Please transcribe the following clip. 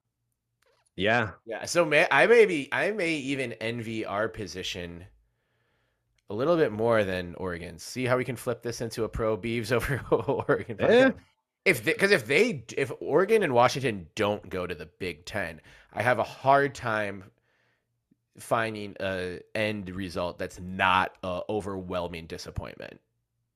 yeah, yeah. So may, I maybe I may even envy our position a little bit more than Oregon. See how we can flip this into a pro beeves over Oregon. Eh because if, if they if Oregon and Washington don't go to the Big Ten, I have a hard time finding a end result that's not a overwhelming disappointment.